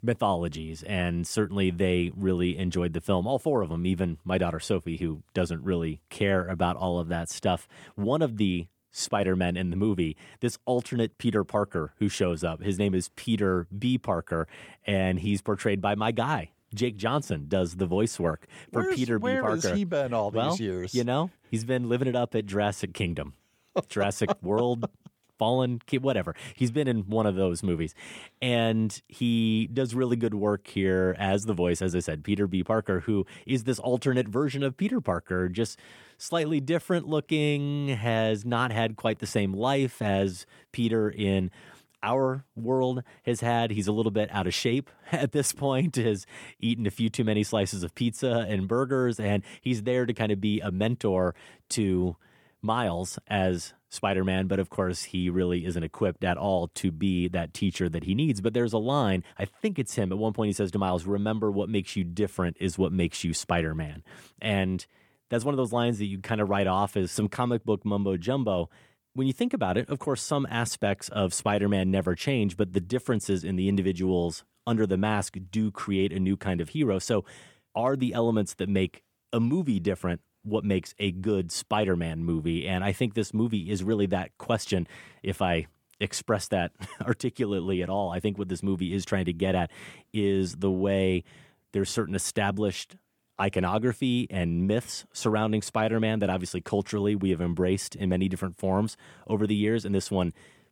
mythologies, and certainly they really enjoyed the film, all four of them. Even my daughter Sophie, who doesn't really care about all of that stuff, one of the Spider-Men in the movie, this alternate Peter Parker, who shows up, his name is Peter B. Parker, and he's portrayed by my guy jake johnson does the voice work for Where's, peter b where parker he's been all well, these years you know he's been living it up at jurassic kingdom jurassic world fallen whatever he's been in one of those movies and he does really good work here as the voice as i said peter b parker who is this alternate version of peter parker just slightly different looking has not had quite the same life as peter in our world has had. He's a little bit out of shape at this point, has eaten a few too many slices of pizza and burgers, and he's there to kind of be a mentor to Miles as Spider Man. But of course, he really isn't equipped at all to be that teacher that he needs. But there's a line, I think it's him, at one point he says to Miles, Remember what makes you different is what makes you Spider Man. And that's one of those lines that you kind of write off as some comic book mumbo jumbo. When you think about it, of course, some aspects of Spider Man never change, but the differences in the individuals under the mask do create a new kind of hero. So, are the elements that make a movie different what makes a good Spider Man movie? And I think this movie is really that question, if I express that articulately at all. I think what this movie is trying to get at is the way there's certain established. Iconography and myths surrounding Spider Man that obviously culturally we have embraced in many different forms over the years. And this one